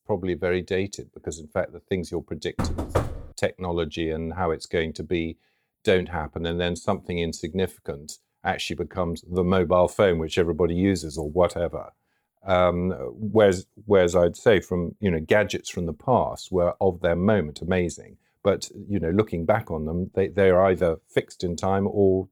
probably very dated because, in fact, the things you're predicting with technology and how it's going to be don't happen, and then something insignificant actually becomes the mobile phone which everybody uses or whatever. Um, Whereas whereas I'd say from you know gadgets from the past were of their moment amazing. But you know, looking back on them, they're either fixed in time or